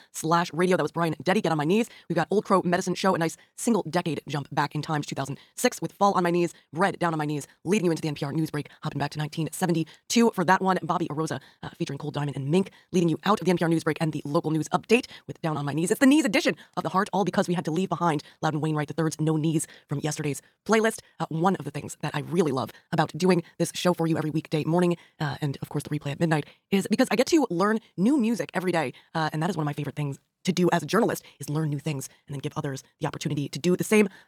That was Brian Deddy. Get on my knees. We've got Old Crow Medicine Show. A nice single decade jump back in time to 2006 with Fall on My Knees. Bread down on my knees. Leading you into the NPR news break, hopping back to 1972 for that one. Bobby Arosa uh, featuring Cold Diamond and Mink leading you out of the NPR news break and the local news update with Down on My Knees. It's the knees edition of The Heart, all because we had to leave behind Loudon Wainwright III's No Knees from yesterday's playlist. Uh, one of the things that I really love about doing this show for you every weekday morning uh, and of course the replay at midnight is because i get to learn new music every day uh, and that is one of my favorite things to do as a journalist is learn new things and then give others the opportunity to do the same